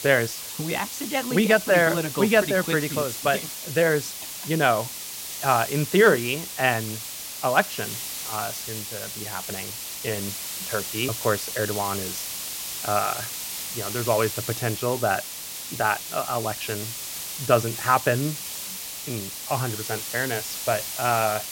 there's we accidentally we get, get, there, political we get, get there, we get there pretty close. But there's, you know, uh, in theory, an election uh, soon to be happening in Turkey. Of course, Erdogan is, uh, you know, there's always the potential that that uh, election doesn't happen in 100% fairness. But uh,